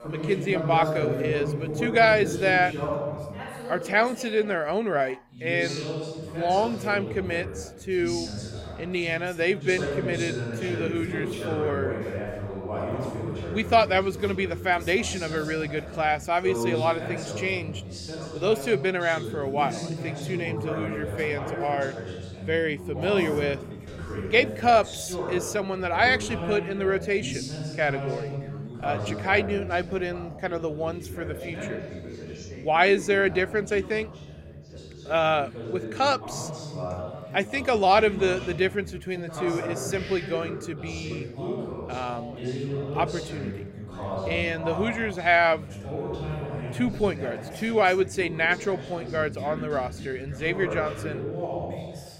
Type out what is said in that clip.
Mackenzie and Baco is, but two guys that are talented in their own right and long time commits to Indiana. They've been committed to the Hoosiers for, we thought that was going to be the foundation of a really good class. Obviously, a lot of things changed, but those two have been around for a while. I think two names of Hoosier fans are very familiar with. Gabe Cups is someone that I actually put in the rotation category. Uh, Ja'Kai Newton, I put in kind of the ones for the future. Why is there a difference? I think uh with Cups, I think a lot of the the difference between the two is simply going to be um, opportunity. And the Hoosiers have two point guards, two I would say natural point guards on the roster, and Xavier Johnson